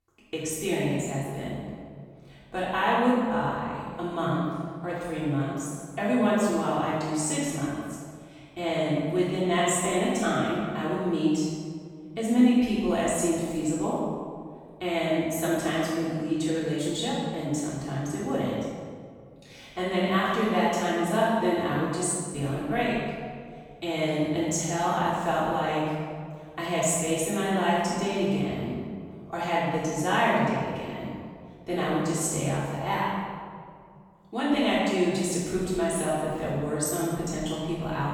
experience has been. But I would buy a month or three months. Every once in a while, I'd do six months. And within that span of time, I would meet as many people as seemed feasible. And sometimes it would lead to a relationship, and sometimes it wouldn't. And then after that time is up, then I would just be on a break. And until I felt like I had space in my life to date again or had the desire to date again, then I would just stay off the app. One thing I'd do just to prove to myself that there were some potential people